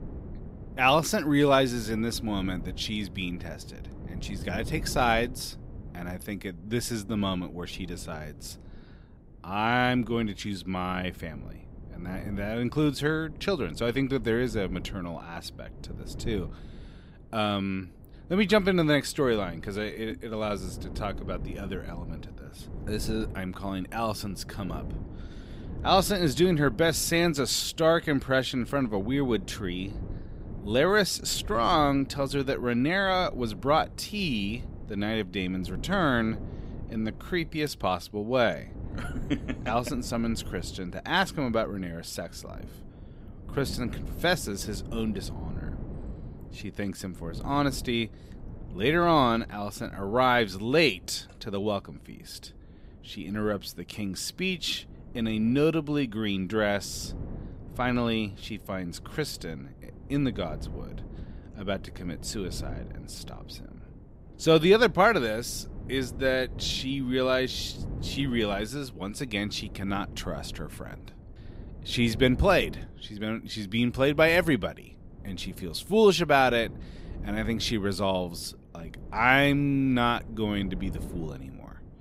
Alicent realizes in this moment that she's being tested, and she's got to take sides. And I think it, this is the moment where she decides, I'm going to choose my family. And that, and that includes her children so i think that there is a maternal aspect to this too um, let me jump into the next storyline because it, it allows us to talk about the other element of this this is i'm calling allison's come up allison is doing her best sansa stark impression in front of a weirwood tree larys strong tells her that Rhaenyra was brought tea the night of damon's return in the creepiest possible way Allison summons Christian to ask him about Rhaenyra's sex life. Christian confesses his own dishonor. She thanks him for his honesty. Later on, Allison arrives late to the welcome feast. She interrupts the king's speech in a notably green dress. Finally, she finds Christian in the Godswood, about to commit suicide, and stops him. So the other part of this is that she realized. She- she realizes once again she cannot trust her friend she's been played she's been she's being played by everybody and she feels foolish about it and I think she resolves like I'm not going to be the fool anymore